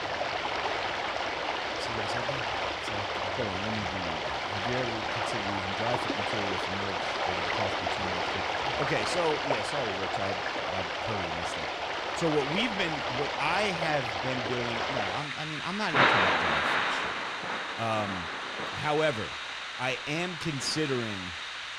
You see what he said there? it's like uh, hold on let me reread that have you ever considered using dry fit material for merch would the cost be too much Cause, okay so yeah sorry rich i I totally missed that so what we've been what i have been doing no I'm, i mean i'm not into that dry fit shit um, however i am considering